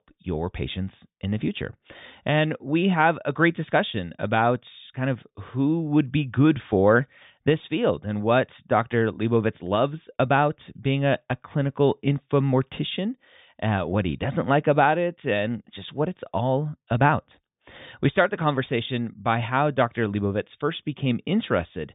your patients in the future. And we have a great discussion about kind of who would be good for this field and what Dr. Leibovitz loves about being a, a clinical informatician, uh, what he doesn't like about it, and just what it's all about. We start the conversation by how Dr. Leibovitz first became interested